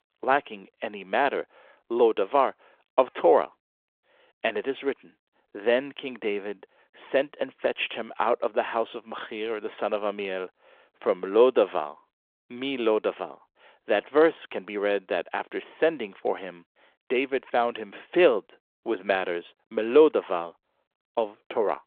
lacking any matter lodavar of torah and it is written then king david sent and fetched him out of the house of machir the son of amiel from lodavar mi lodavar that verse can be read that after sending for him David found him filled with matters Melodaval of Torah.